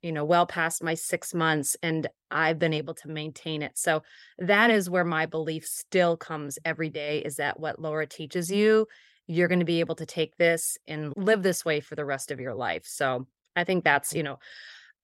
you know, well past my six months, and I've been able to maintain it. So that is where my belief still comes every day is that what Laura teaches you, you're going to be able to take this and live this way for the rest of your life. So I think that's, you know,